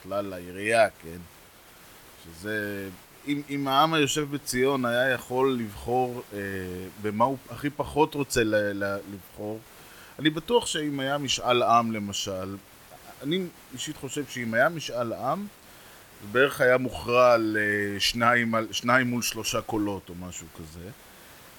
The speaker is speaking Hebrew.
העירייה, כן? שזה... אם, אם העם היושב בציון היה יכול לבחור אה, במה הוא הכי פחות רוצה ל, ל, לבחור, אני בטוח שאם היה משאל עם, למשל, אני אישית חושב שאם היה משאל עם, זה בערך היה מוכרע על שניים מול שלושה קולות או משהו כזה,